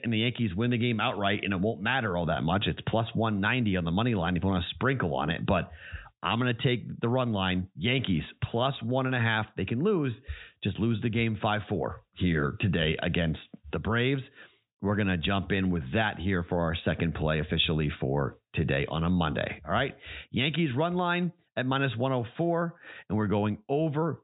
and the Yankees win the game outright and it won't matter all that much. It's plus 190 on the money line if you want to sprinkle on it. But I'm going to take the run line. Yankees plus one and a half. They can lose, just lose the game 5 4 here today against the Braves. We're gonna jump in with that here for our second play officially for today on a Monday. All right, Yankees run line at minus one hundred and four, and we're going over